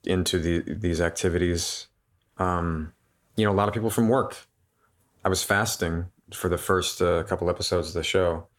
Into the, these activities. Um, you know, a lot of people from work. I was fasting for the first uh, couple episodes of the show